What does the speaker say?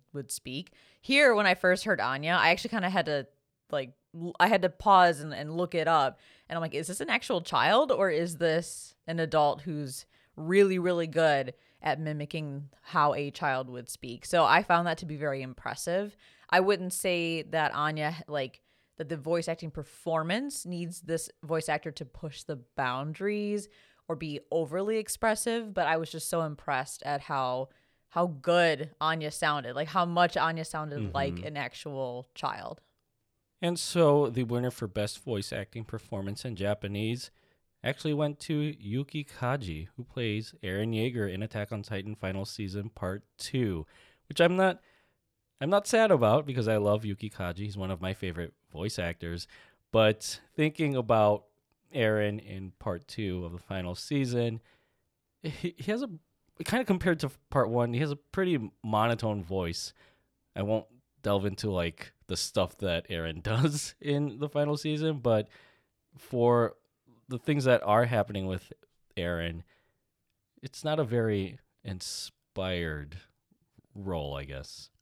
would speak here when i first heard anya i actually kind of had to like i had to pause and, and look it up and i'm like is this an actual child or is this an adult who's really really good at mimicking how a child would speak so i found that to be very impressive i wouldn't say that anya like that the voice acting performance needs this voice actor to push the boundaries or be overly expressive but i was just so impressed at how how good anya sounded like how much anya sounded mm-hmm. like an actual child and so the winner for best voice acting performance in Japanese actually went to Yuki Kaji, who plays Aaron Yeager in Attack on Titan Final Season Part Two, which I'm not I'm not sad about because I love Yuki Kaji. He's one of my favorite voice actors. But thinking about Aaron in Part Two of the Final Season, he has a kind of compared to Part One. He has a pretty monotone voice. I won't delve into like the stuff that Aaron does in the final season but for the things that are happening with Aaron it's not a very inspired role i guess